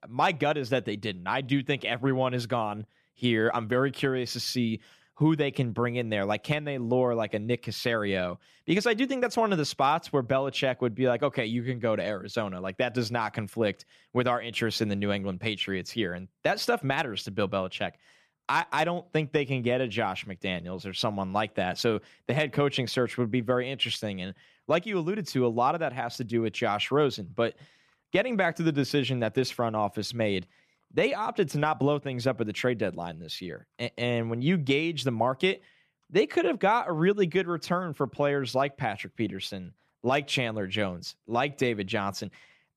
My gut is that they didn't. I do think everyone is gone. Here. I'm very curious to see who they can bring in there. Like, can they lure like a Nick Casario? Because I do think that's one of the spots where Belichick would be like, okay, you can go to Arizona. Like, that does not conflict with our interest in the New England Patriots here. And that stuff matters to Bill Belichick. I, I don't think they can get a Josh McDaniels or someone like that. So the head coaching search would be very interesting. And like you alluded to, a lot of that has to do with Josh Rosen. But getting back to the decision that this front office made, they opted to not blow things up at the trade deadline this year. And when you gauge the market, they could have got a really good return for players like Patrick Peterson, like Chandler Jones, like David Johnson.